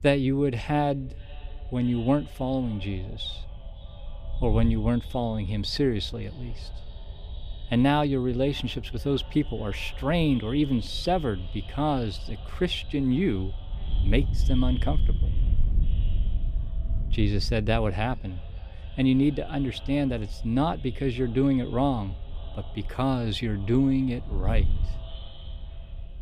that you would had when you weren't following jesus. Or when you weren't following Him seriously, at least. And now your relationships with those people are strained or even severed because the Christian you makes them uncomfortable. Jesus said that would happen, and you need to understand that it's not because you're doing it wrong, but because you're doing it right.